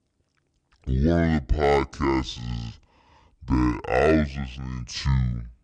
one of the podcasts is that I was listening to